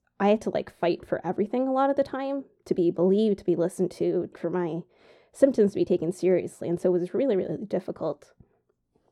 I had to like fight for everything a lot of the time to be believed, to be listened to, for my symptoms to be taken seriously. And so it was really, really difficult.